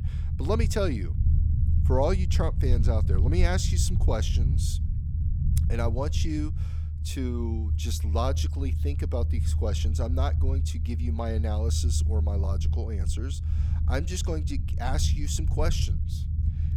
but let me tell you for all you Trump fans out there, let me ask you some questions. And I want you to just logically think about these questions. I'm not going to give you my analysis or my logical answers. I'm just going to ask you some questions.